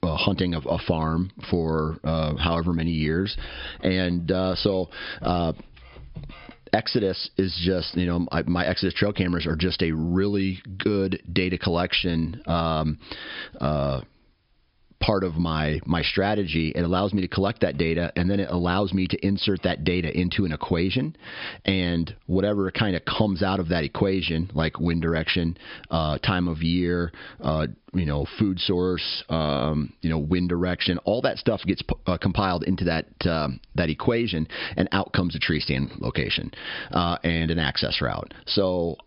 hunting a, a farm for uh, however many years and uh, so uh, exodus is just you know my, my exodus trail cameras are just a really good data collection um, uh, part of my my strategy it allows me to collect that data and then it allows me to insert that data into an equation and whatever kind of comes out of that equation, like wind direction, uh, time of year, uh, you know, food source, um, you know, wind direction, all that stuff gets p- uh, compiled into that, uh, that equation and out comes a tree stand location uh, and an access route. So